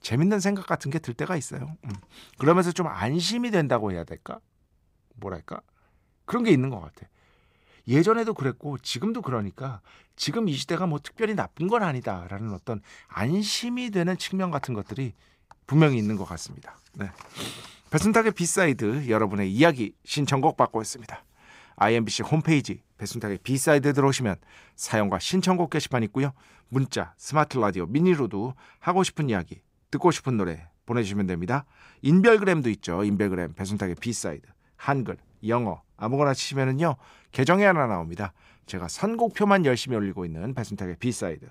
재밌는 생각 같은 게들 때가 있어요. 그러면서 좀 안심이 된다고 해야 될까? 뭐랄까? 그런 게 있는 것 같아요. 예전에도 그랬고 지금도 그러니까 지금 이 시대가 뭐 특별히 나쁜 건 아니다라는 어떤 안심이 되는 측면 같은 것들이 분명히 있는 것 같습니다. 네. 배순탁의 비사이드 여러분의 이야기 신청곡 받고 있습니다. imbc 홈페이지 배순탁의 비사이드 들어오시면 사연과 신청곡 게시판 있고요 문자 스마트 라디오 미니 로도 하고 싶은 이야기 듣고 싶은 노래 보내주시면 됩니다. 인별그램도 있죠 인별그램 배순탁의 비사이드 한글 영어, 아무거나 치시면은요, 계정이 하나 나옵니다. 제가 선곡표만 열심히 올리고 있는 발순탁의 비사이드